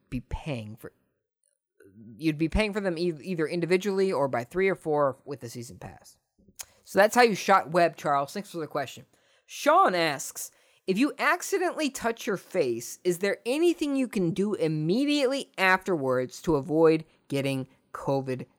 be paying for you'd be paying for them either individually or by three or four with the season pass. So that's how you shot web, Charles, thanks for the question. Sean asks, if you accidentally touch your face, is there anything you can do immediately afterwards to avoid getting COVID-19?